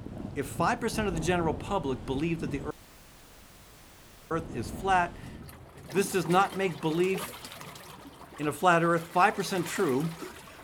If 5% of the general public believe that the Earth is flat, this does not make belief in a flat Earth 5% true,